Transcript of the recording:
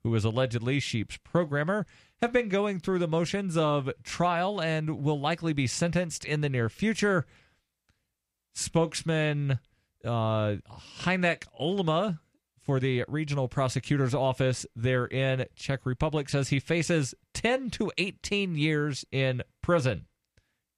who is allegedly Sheep's programmer, have been going through the motions of trial and will likely be sentenced in the near future. Spokesman Heinek uh, Olma for the regional prosecutor's office there in Czech Republic says he faces 10 to 18 years in prison.